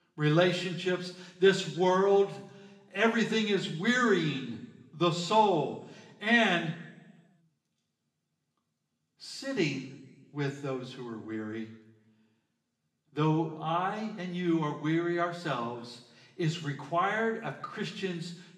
relationships, this world. Everything is wearying the soul. And sitting with those who are weary though i and you are weary ourselves, is required of christians